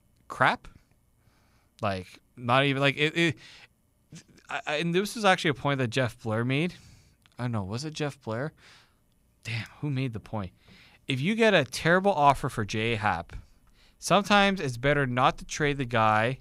crap, like not even like it, it, I, And this is actually a point that Jeff Blair made. I don't know, was it Jeff Blair? Damn, who made the point? If you get a terrible offer for Jay Hap, sometimes it's better not to trade the guy